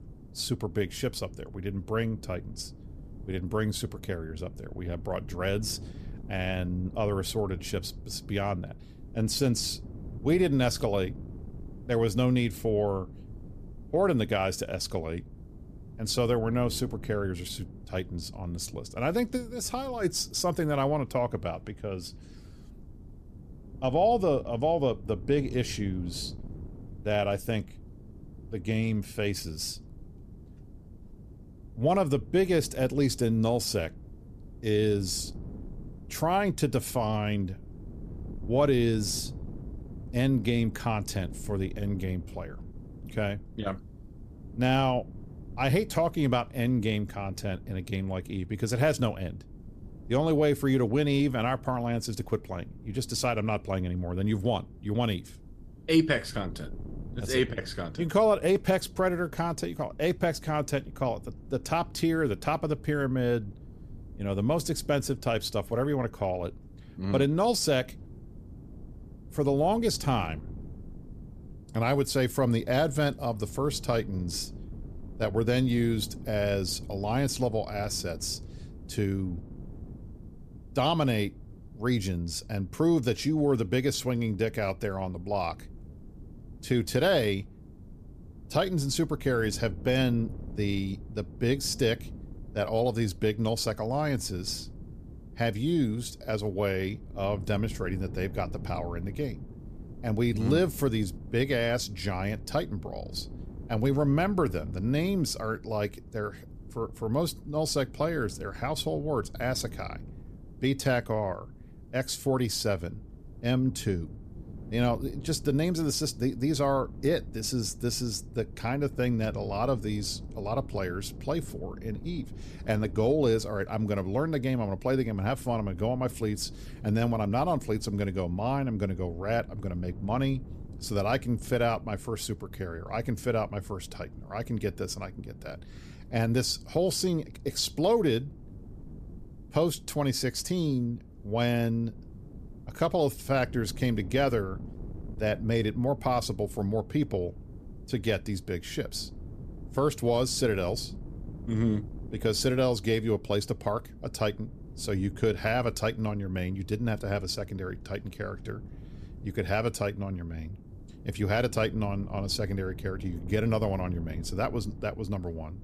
super big ships up there. We didn't bring titans. We didn't bring super carriers up there. We have brought dreads and other assorted ships beyond that. And since we didn't escalate, there was no need for Horde and the guys to escalate. And so there were no super carriers or super titans on this list. And I think th- this highlights something that I want to talk about because of all the of all the the big issues that I think the game faces one of the biggest at least in nullsec is trying to define what is endgame content for the end game player okay yeah now i hate talking about end game content in a game like eve because it has no end the only way for you to win eve and our parlance is to quit playing you just decide i'm not playing anymore then you've won you won eve apex content it's apex it. content. You can call it apex predator content, you call it apex content, you call it the, the top tier, the top of the pyramid, you know, the most expensive type stuff, whatever you want to call it. Mm. But in Nullsec for the longest time and I would say from the advent of the first titans that were then used as alliance level assets to dominate regions and prove that you were the biggest swinging dick out there on the block to today titans and Supercarriers have been the, the big stick that all of these big nullsec alliances have used as a way of demonstrating that they've got the power in the game and we mm. live for these big ass giant titan brawls and we remember them the names are like they're for for most nullsec players their household words asakai btac r x47 m2 you know just the names of the system these are it this is this is the kind of thing that a lot of these a lot of players play for in eve and the goal is all right i'm gonna learn the game i'm gonna play the game and have fun i'm gonna go on my fleets and then when i'm not on fleets i'm gonna go mine i'm gonna go rat i'm gonna make money so that i can fit out my first super carrier i can fit out my first titan or i can get this and i can get that and this whole scene exploded post 2016 when a couple of factors came together that made it more possible for more people to get these big ships first was citadels mm-hmm. because citadels gave you a place to park a titan so you could have a titan on your main you didn't have to have a secondary titan character you could have a titan on your main if you had a titan on on a secondary character you could get another one on your main so that was that was number one